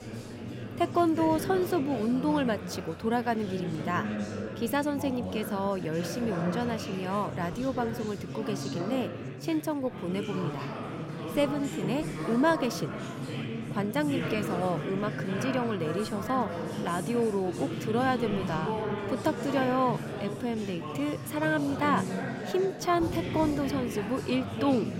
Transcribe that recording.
태권도 선수부 운동을 마치고 돌아가는 길입니다. 기사 선생님께서 열심히 운전하시며 라디오 방송을 듣고 계시길래 신청곡 보내봅니다. 세븐틴의 음악의 신 관장님께서 음악금지령을 내리셔서 라디오로 꼭 들어야 됩니다. 부탁드려요. FM데이트 사랑합니다. 힘찬 태권도 선수부 1동.